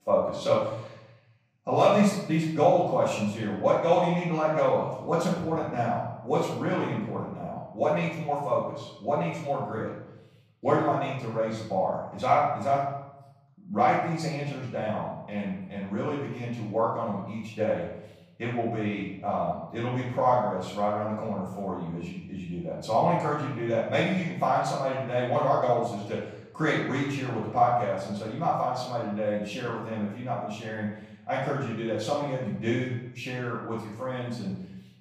focused. So. I love these these goal questions here. What goal do you need to let go of? What's important now? What's really important now? What needs more focus? What needs more grit? Where do I need to raise the bar? Is I as I write these answers down and, and really begin to work on them each day. It will be uh, it'll be progress right around the corner for you as you as you do that. So I want to encourage you to do that. Maybe you even find somebody today. One of our goals is to create reach here with the podcast, and so you might find somebody today and share with them. If you've not been sharing, I encourage you to do that. So many of you do share with your friends and